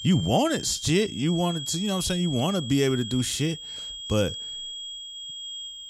You wanted shit. You wanted to, you know what I'm saying? You wanna be able to do shit. But